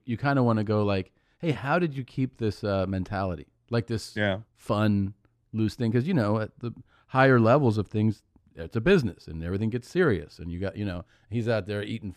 you kind of want to go like hey how did you keep this uh mentality like this yeah. fun loose thing because you know at the Higher levels of things, it's a business, and everything gets serious. And you got, you know, he's out there eating